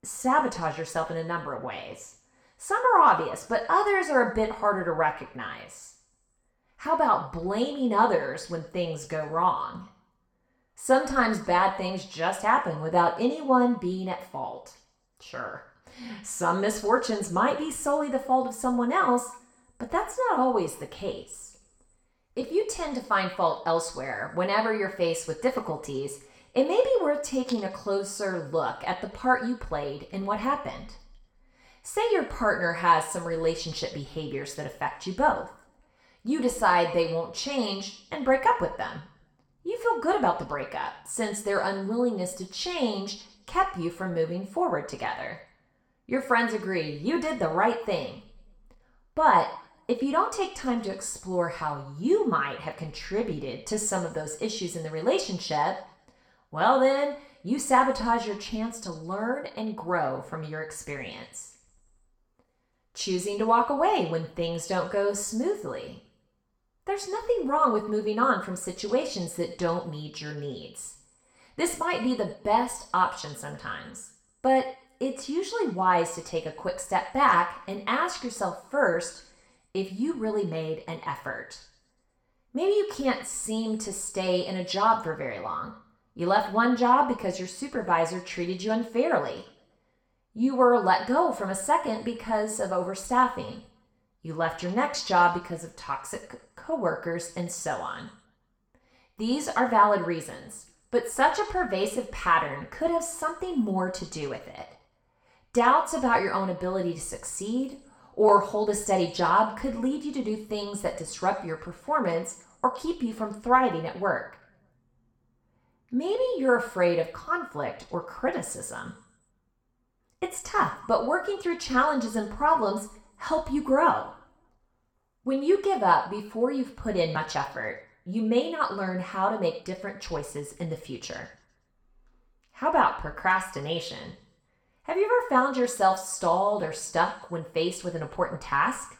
sabotage yourself in a number of ways. Some are obvious, but others are a bit harder to recognize. How about blaming others when things go wrong? Sometimes bad things just happen without anyone being at fault. Sure, some misfortunes might be solely the fault of someone else, but that's not always the case. If you tend to find fault elsewhere whenever you're faced with difficulties, it may be worth taking a closer look at the part you played in what happened. Say your partner has some relationship behaviors that affect you both. You decide they won't change and break up with them. You feel good about the breakup since their unwillingness to change kept you from moving forward together. Your friends agree you did the right thing. But if you don't take time to explore how you might have contributed to some of those issues in the relationship, well, then you sabotage your chance to learn and grow from your experience. Choosing to walk away when things don't go smoothly. There's nothing wrong with moving on from situations that don't meet your needs. This might be the best option sometimes, but it's usually wise to take a quick step back and ask yourself first if you really made an effort. Maybe you can't seem to stay in a job for very long. You left one job because your supervisor treated you unfairly, you were let go from a second because of overstaffing. You left your next job because of toxic coworkers and so on. These are valid reasons, but such a pervasive pattern could have something more to do with it. Doubts about your own ability to succeed or hold a steady job could lead you to do things that disrupt your performance or keep you from thriving at work. Maybe you're afraid of conflict or criticism. It's tough, but working through challenges and problems Help you grow. When you give up before you've put in much effort, you may not learn how to make different choices in the future. How about procrastination? Have you ever found yourself stalled or stuck when faced with an important task?